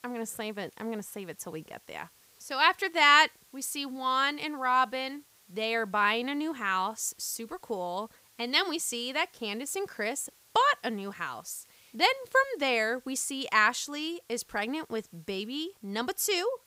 i'm gonna save it i'm gonna save it till we get there. so after that we see juan and robin they are buying a new house super cool and then we see that candace and chris. Bought a new house. Then from there, we see Ashley is pregnant with baby number two.